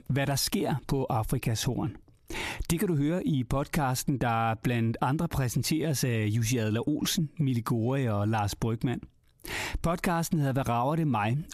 hvad der sker på Afrikas horn. Det kan du høre i podcasten, der blandt andre præsenteres af Jussi Adler Olsen, Mille og Lars Brygmand. Podcasten hedder Hvad rager det mig,